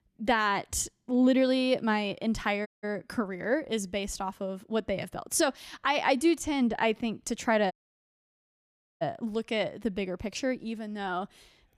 that literally my entire career is based off of what they have built so I, I do tend i think to try to look at the bigger picture even though